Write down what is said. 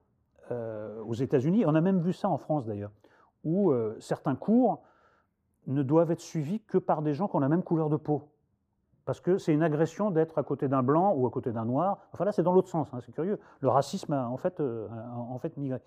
euh, aux États-Unis. On a même vu ça en France d'ailleurs, où euh, certains cours ne doivent être suivis que par des gens qui ont la même couleur de peau. Parce que c'est une agression d'être à côté d'un blanc ou à côté d'un noir. Enfin là, c'est dans l'autre sens. Hein, c'est curieux. Le racisme en fait, euh, a en fait migré.